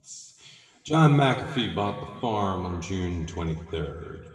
John McAfee bought the farm on